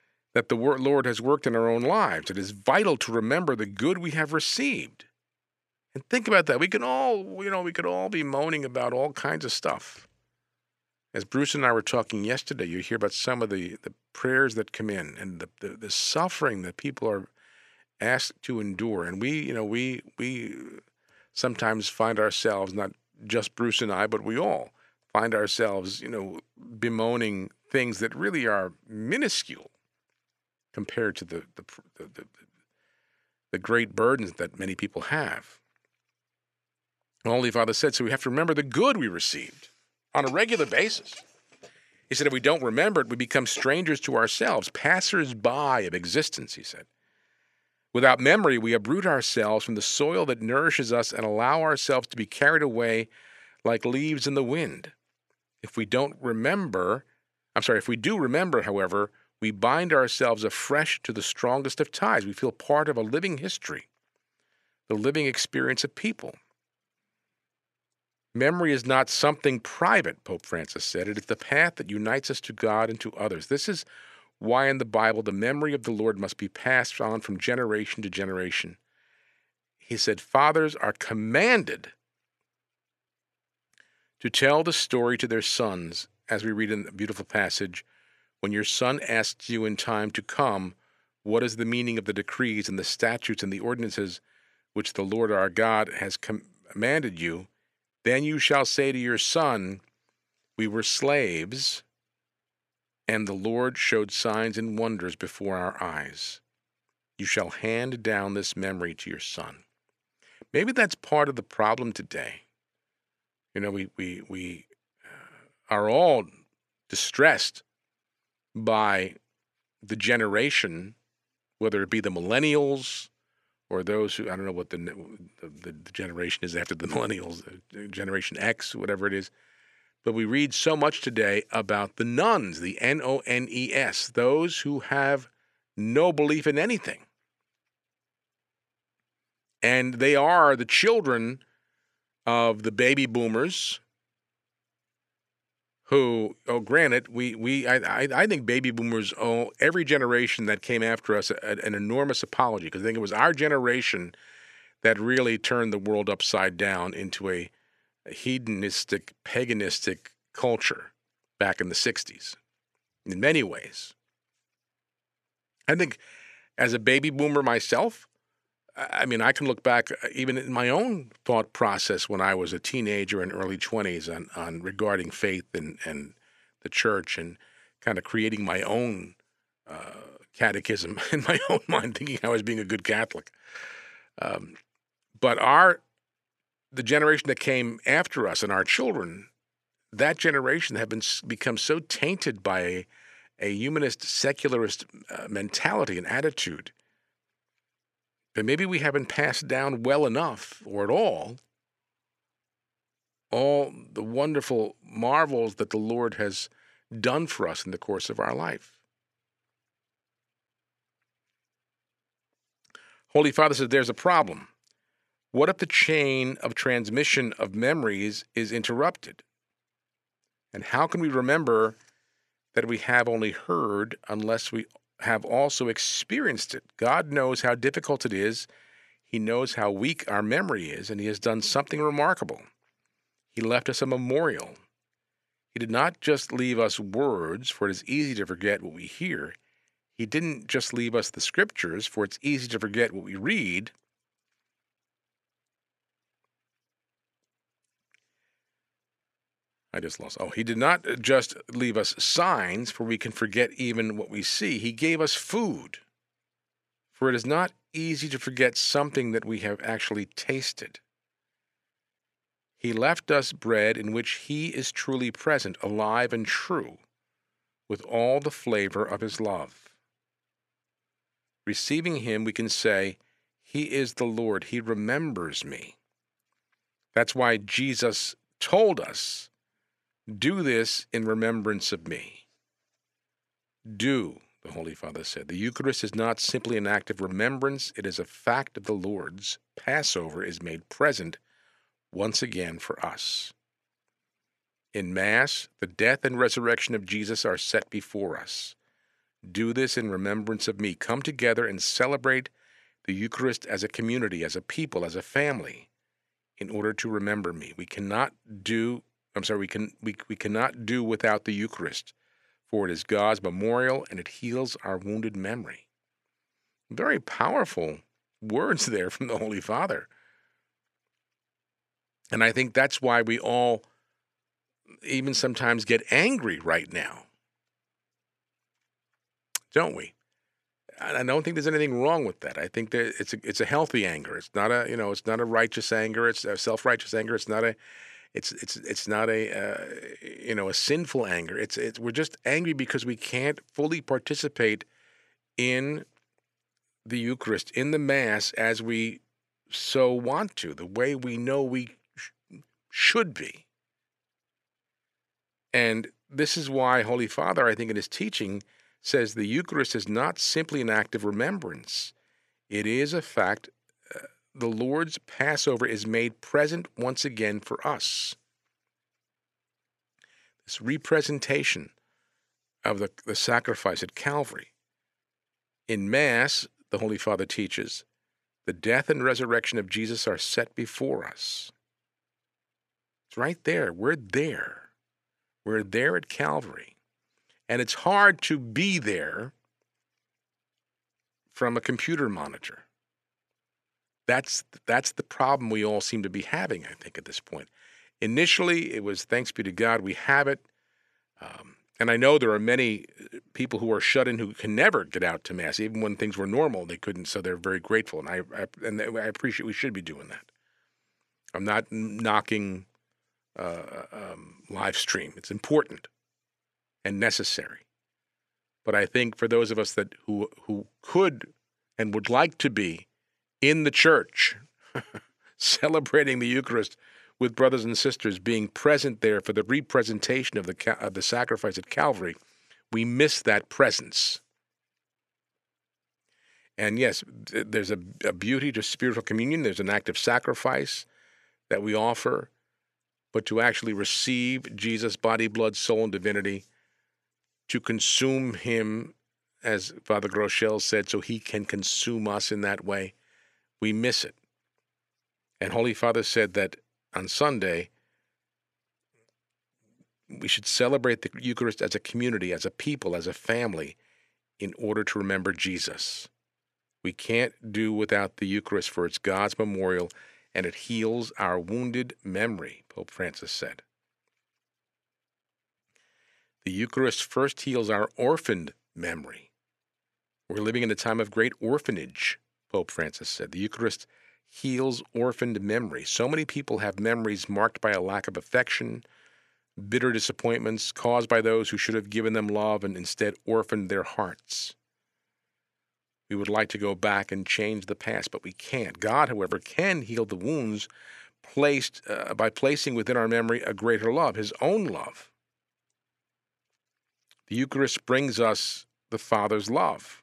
that the lord has worked in our own lives it is vital to remember the good we have received and think about that we can all you know we could all be moaning about all kinds of stuff as bruce and i were talking yesterday you hear about some of the, the prayers that come in and the, the the suffering that people are asked to endure and we you know we we sometimes find ourselves not just bruce and i but we all find ourselves you know bemoaning things that really are minuscule Compared to the, the, the, the, the great burdens that many people have. The Holy Father said, so we have to remember the good we received on a regular basis. He said, if we don't remember it, we become strangers to ourselves, passers by of existence, he said. Without memory, we uproot ourselves from the soil that nourishes us and allow ourselves to be carried away like leaves in the wind. If we don't remember, I'm sorry, if we do remember, however, we bind ourselves afresh to the strongest of ties we feel part of a living history the living experience of people memory is not something private pope francis said it is the path that unites us to god and to others this is why in the bible the memory of the lord must be passed on from generation to generation he said fathers are commanded to tell the story to their sons as we read in the beautiful passage when your son asks you in time to come what is the meaning of the decrees and the statutes and the ordinances which the lord our god has commanded you then you shall say to your son we were slaves and the lord showed signs and wonders before our eyes you shall hand down this memory to your son maybe that's part of the problem today you know we we we are all distressed by the generation, whether it be the millennials or those who, I don't know what the, the, the generation is after the millennials, Generation X, whatever it is. But we read so much today about the nuns, the N O N E S, those who have no belief in anything. And they are the children of the baby boomers. Who? Oh, granted, we we I I think baby boomers owe every generation that came after us an enormous apology because I think it was our generation that really turned the world upside down into a, a hedonistic, paganistic culture back in the '60s. In many ways, I think as a baby boomer myself. I mean, I can look back, even in my own thought process, when I was a teenager in early twenties, on, on regarding faith and, and the church and kind of creating my own uh, catechism in my own mind, thinking I was being a good Catholic. Um, but our the generation that came after us and our children, that generation have been become so tainted by a, a humanist secularist uh, mentality and attitude and maybe we haven't passed down well enough or at all all the wonderful marvels that the lord has done for us in the course of our life holy father says there's a problem what if the chain of transmission of memories is interrupted and how can we remember that we have only heard unless we have also experienced it. God knows how difficult it is. He knows how weak our memory is, and He has done something remarkable. He left us a memorial. He did not just leave us words, for it is easy to forget what we hear. He didn't just leave us the scriptures, for it's easy to forget what we read. Lost. oh he did not just leave us signs for we can forget even what we see he gave us food for it is not easy to forget something that we have actually tasted he left us bread in which he is truly present alive and true with all the flavor of his love receiving him we can say he is the lord he remembers me that's why jesus told us do this in remembrance of me do the holy father said the eucharist is not simply an act of remembrance it is a fact of the lord's passover is made present once again for us in mass the death and resurrection of jesus are set before us do this in remembrance of me come together and celebrate the eucharist as a community as a people as a family in order to remember me we cannot do I'm sorry. We can we we cannot do without the Eucharist, for it is God's memorial and it heals our wounded memory. Very powerful words there from the Holy Father. And I think that's why we all, even sometimes, get angry right now. Don't we? I don't think there's anything wrong with that. I think that it's a it's a healthy anger. It's not a you know it's not a righteous anger. It's a self righteous anger. It's not a it's it's it's not a uh, you know a sinful anger. It's, it's We're just angry because we can't fully participate in the Eucharist in the Mass as we so want to, the way we know we sh- should be. And this is why Holy Father, I think in his teaching, says the Eucharist is not simply an act of remembrance; it is a fact. The Lord's Passover is made present once again for us. This representation of the, the sacrifice at Calvary. In Mass, the Holy Father teaches the death and resurrection of Jesus are set before us. It's right there. We're there. We're there at Calvary. And it's hard to be there from a computer monitor. That's, that's the problem we all seem to be having, I think, at this point. Initially, it was thanks be to God we have it. Um, and I know there are many people who are shut in who can never get out to mass. Even when things were normal, they couldn't. So they're very grateful. And I, I, and I appreciate we should be doing that. I'm not knocking uh, um, live stream, it's important and necessary. But I think for those of us that, who, who could and would like to be, in the church, celebrating the Eucharist with brothers and sisters being present there for the representation of the, of the sacrifice at Calvary, we miss that presence. And yes, there's a, a beauty to spiritual communion. There's an act of sacrifice that we offer, but to actually receive Jesus' body, blood, soul, and divinity, to consume Him, as Father Groschel said, so He can consume us in that way. We miss it. And Holy Father said that on Sunday, we should celebrate the Eucharist as a community, as a people, as a family, in order to remember Jesus. We can't do without the Eucharist, for it's God's memorial and it heals our wounded memory, Pope Francis said. The Eucharist first heals our orphaned memory. We're living in a time of great orphanage. Pope Francis said, "The Eucharist heals orphaned memories. So many people have memories marked by a lack of affection, bitter disappointments caused by those who should have given them love and instead orphaned their hearts. We would like to go back and change the past, but we can't. God, however, can heal the wounds placed uh, by placing within our memory a greater love, his own love. The Eucharist brings us the Father's love.